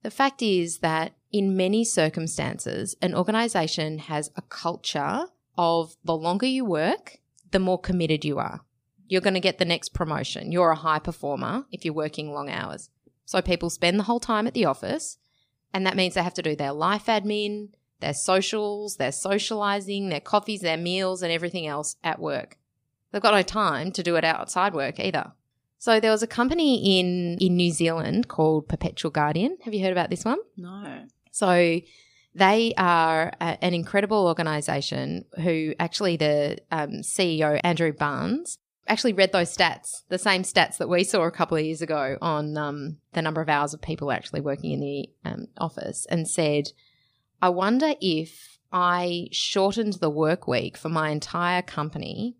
The fact is that in many circumstances, an organization has a culture of the longer you work, the more committed you are. You're going to get the next promotion. You're a high performer if you're working long hours. So people spend the whole time at the office and that means they have to do their life admin, their socials, their socializing, their coffees, their meals and everything else at work. They've got no time to do it outside work either. So, there was a company in, in New Zealand called Perpetual Guardian. Have you heard about this one? No. So, they are a, an incredible organization who actually, the um, CEO, Andrew Barnes, actually read those stats, the same stats that we saw a couple of years ago on um, the number of hours of people actually working in the um, office and said, I wonder if I shortened the work week for my entire company,